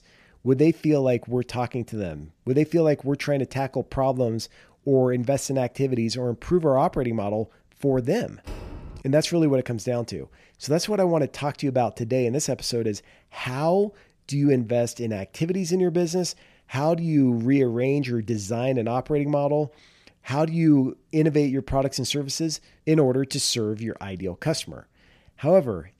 would they feel like we're talking to them? Would they feel like we're trying to tackle problems or invest in activities or improve our operating model for them? And that's really what it comes down to. So that's what I want to talk to you about today in this episode is how do you invest in activities in your business? How do you rearrange or design an operating model? How do you innovate your products and services in order to serve your ideal customer? However,